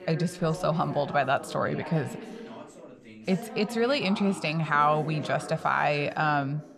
i just feel so humbled by that story because it's it's really interesting how we justify um